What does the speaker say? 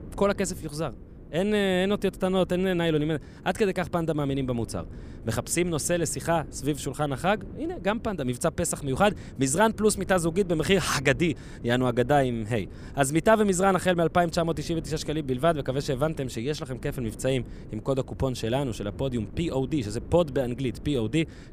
כל הכסף יוחזר. אין, אין אותיות קטנות, אין ניילונים, אין... עד כדי כך פנדה מאמינים במוצר. מחפשים נושא לשיחה סביב שולחן החג, הנה, גם פנדה, מבצע פסח מיוחד, מזרן פלוס מיטה זוגית במחיר חגדי, ינואר עם, היי. Hey. אז מיטה ומזרן החל מ-2,999 שקלים בלבד, וקווה שהבנתם שיש לכם כפל מבצעים עם קוד הקופון שלנו, של הפודיום POD, שזה פוד באנגלית, POD,